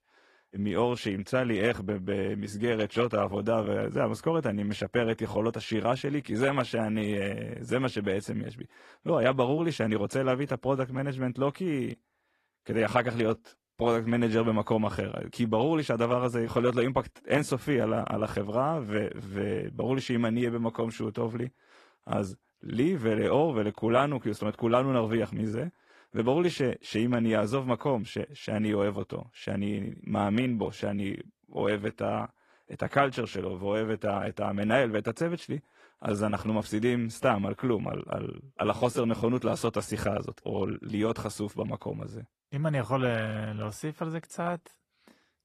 מאור שימצא לי איך במסגרת שעות העבודה וזה המשכורת, אני משפר את יכולות השירה שלי, כי זה מה שאני, זה מה שבעצם יש בי. לא, היה ברור לי שאני רוצה להביא את הפרודקט מנג'מנט, לא כי... כדי אחר כך להיות... פרודקט מנג'ר במקום אחר כי ברור לי שהדבר הזה יכול להיות לו לא אימפקט אינסופי על החברה ו- וברור לי שאם אני אהיה במקום שהוא טוב לי אז לי ולאור ולכולנו כי זאת אומרת כולנו נרוויח מזה וברור לי ש- שאם אני אעזוב מקום ש- שאני אוהב אותו שאני מאמין בו שאני אוהב את הקלצ'ר ה- שלו ואוהב את, ה- את המנהל ואת הצוות שלי אז אנחנו מפסידים סתם על כלום על, על-, על-, על החוסר נכונות לעשות השיחה הזאת או להיות חשוף במקום הזה. אם אני יכול להוסיף על זה קצת,